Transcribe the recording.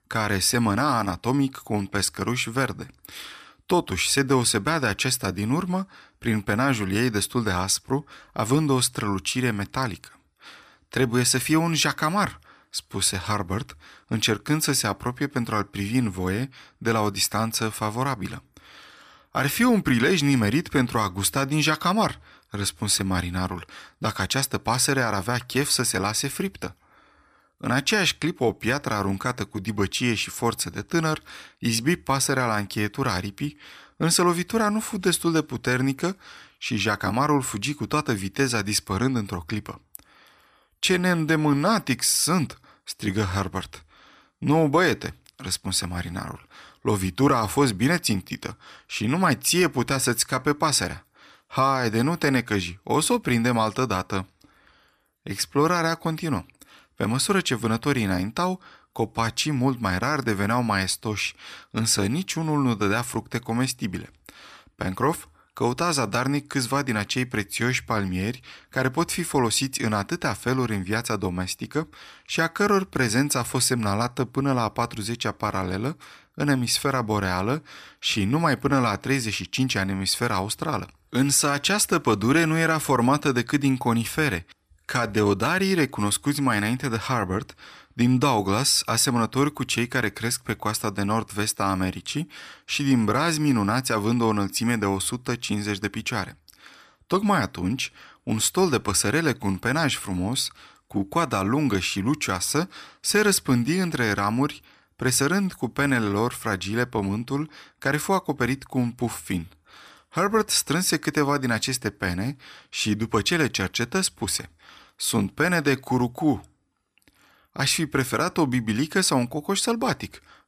care semăna anatomic cu un pescăruș verde. Totuși, se deosebea de acesta din urmă, prin penajul ei destul de aspru, având o strălucire metalică. Trebuie să fie un jacamar, spuse Herbert, încercând să se apropie pentru a-l privi în voie de la o distanță favorabilă. Ar fi un prilej nimerit pentru a gusta din jacamar răspunse marinarul, dacă această pasăre ar avea chef să se lase friptă. În aceeași clipă, o piatră aruncată cu dibăcie și forță de tânăr izbi pasărea la încheietura aripii, însă lovitura nu fu destul de puternică și jacamarul fugi cu toată viteza dispărând într-o clipă. Ce neîndemânatic sunt!" strigă Herbert. Nu, băiete!" răspunse marinarul. Lovitura a fost bine țintită și numai ție putea să-ți scape pasărea. Haide, nu te necăji, o să o prindem altă dată. Explorarea continuă. Pe măsură ce vânătorii înaintau, copacii mult mai rar deveneau estoși, însă niciunul nu dădea fructe comestibile. Pencroff căuta zadarnic câțiva din acei prețioși palmieri care pot fi folosiți în atâtea feluri în viața domestică și a căror prezență a fost semnalată până la 40-a paralelă în emisfera boreală și numai până la 35-a în emisfera australă. Însă această pădure nu era formată decât din conifere, ca deodarii recunoscuți mai înainte de Harvard, din Douglas, asemănător cu cei care cresc pe coasta de nord-vest a Americii și din brazi minunați având o înălțime de 150 de picioare. Tocmai atunci, un stol de păsărele cu un penaj frumos, cu coada lungă și lucioasă, se răspândi între ramuri, presărând cu penele lor fragile pământul care fu acoperit cu un puf fin. Herbert strânse câteva din aceste pene și, după cele cercetă, spuse Sunt pene de curucu, Aș fi preferat o bibilică sau un cocoș sălbatic,